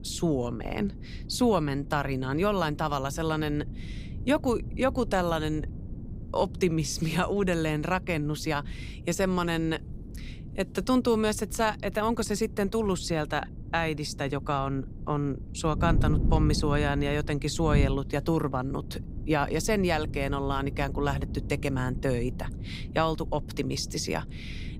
Suomeen. Suomen tarinaan jollain tavalla sellainen, joku, joku tällainen Optimismia, uudelleen rakennus ja, ja semmoinen, että tuntuu myös, että, sä, että onko se sitten tullut sieltä äidistä, joka on, on sua kantanut pommisuojaan ja jotenkin suojellut ja turvannut. Ja, ja sen jälkeen ollaan ikään kuin lähdetty tekemään töitä ja oltu optimistisia.